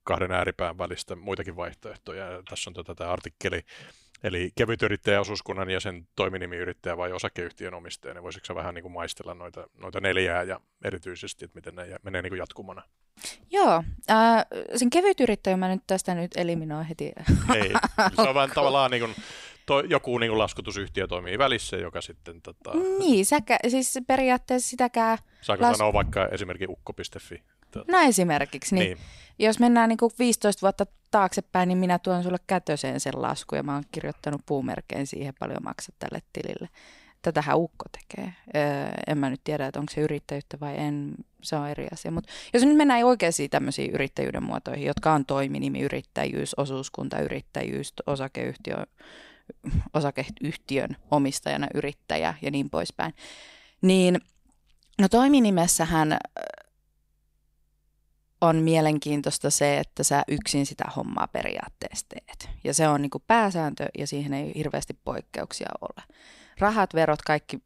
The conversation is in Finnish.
kahden ääripään välistä muitakin vaihtoehtoja. Ja tässä on tätä, tätä artikkeli. Eli kevyt osuuskunnan jäsen, toiminimiyrittäjä yrittäjä vai osakeyhtiön omistaja, niin sä vähän niin kuin maistella noita, noita, neljää ja erityisesti, että miten ne jää, menee niin kuin jatkumana? Joo, äh, sen kevyt mä nyt tästä nyt eliminoin heti. Ei, se on vain, tavallaan niin kuin, to, joku niin kuin laskutusyhtiö toimii välissä, joka sitten... Tota... Niin, kä- siis periaatteessa sitäkään... Saako sanoa lasku- vaikka esimerkiksi ukko.fi? No esimerkiksi, niin niin. jos mennään niin kuin 15 vuotta taaksepäin, niin minä tuon sulle kätöseen sen lasku, ja mä oon kirjoittanut puumerkein siihen, paljon maksat tälle tilille. Tätähän ukko tekee. Öö, en mä nyt tiedä, että onko se yrittäjyyttä vai en, saa on eri asia. Mut, jos nyt mennään oikeasti tämmöisiin yrittäjyyden muotoihin, jotka on toiminimi, yrittäjyys, osuuskunta, yrittäjyys, osakeyhtiön, osakeyhtiön omistajana, yrittäjä ja niin poispäin, niin no toiminimessähän... On mielenkiintoista se, että sä yksin sitä hommaa periaatteessa teet ja se on niin pääsääntö ja siihen ei hirveästi poikkeuksia ole. Rahat, verot, kaikki